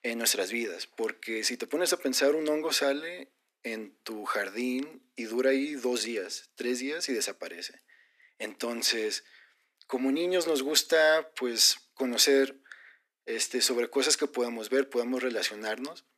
en nuestras vidas. Porque si te pones a pensar, un hongo sale en tu jardín y dura ahí dos días, tres días y desaparece. Entonces, como niños, nos gusta pues, conocer este, sobre cosas que podemos ver, podemos relacionarnos.